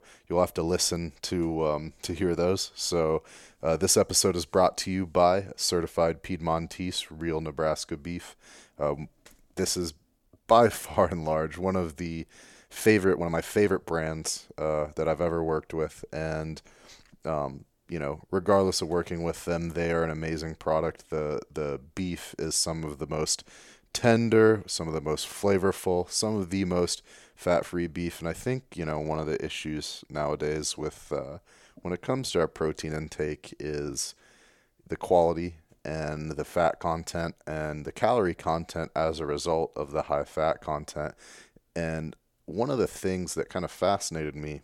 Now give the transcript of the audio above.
you'll have to listen to um to hear those. So, uh this episode is brought to you by Certified Piedmontese Real Nebraska Beef. Um this is by far and large one of the favorite one of my favorite brands uh that I've ever worked with and um you know, regardless of working with them, they are an amazing product. The, the beef is some of the most tender, some of the most flavorful, some of the most fat free beef. And I think, you know, one of the issues nowadays with uh, when it comes to our protein intake is the quality and the fat content and the calorie content as a result of the high fat content. And one of the things that kind of fascinated me